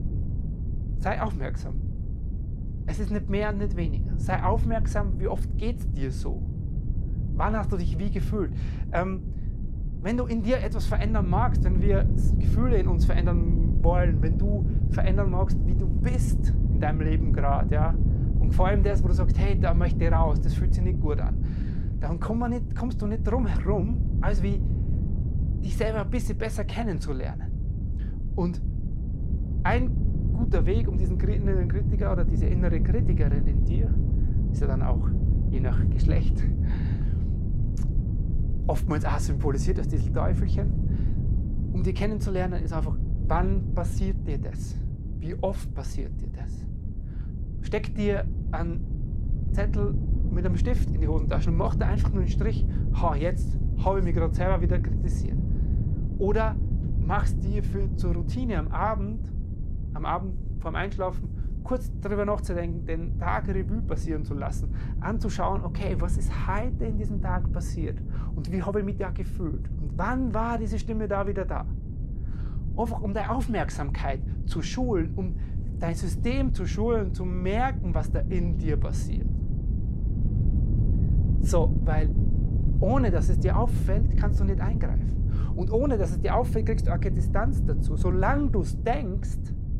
Sei aufmerksam. Es ist nicht mehr und nicht weniger. Sei aufmerksam, wie oft geht es dir so. Wann hast du dich wie gefühlt, ähm, wenn du in dir etwas verändern magst, wenn wir Gefühle in uns verändern wollen, wenn du verändern magst, wie du bist in deinem Leben gerade, ja? Und vor allem das, wo du sagst, hey, da möchte ich raus, das fühlt sich nicht gut an, dann komm man nicht, kommst du nicht drum herum, also wie dich selber ein bisschen besser kennenzulernen. Und ein guter Weg, um diesen Kritiker oder diese innere Kritikerin in dir, ist ja dann auch je nach Geschlecht. Oftmals auch symbolisiert als diese Teufelchen. Um dich kennenzulernen, ist einfach, wann passiert dir das? Wie oft passiert dir das? Steck dir einen Zettel mit einem Stift in die Hosentasche und mach da einfach nur einen Strich. ha, Jetzt habe ich mich gerade selber wieder kritisiert. Oder machst du dir zur Routine am Abend, am Abend vorm Einschlafen, Kurz darüber nachzudenken, den Tag Revue passieren zu lassen, anzuschauen, okay, was ist heute in diesem Tag passiert und wie habe ich mich da gefühlt und wann war diese Stimme da wieder da. Einfach um deine Aufmerksamkeit zu schulen, um dein System zu schulen, zu merken, was da in dir passiert. So, weil ohne dass es dir auffällt, kannst du nicht eingreifen. Und ohne dass es dir auffällt, kriegst du auch keine Distanz dazu. Solange du es denkst,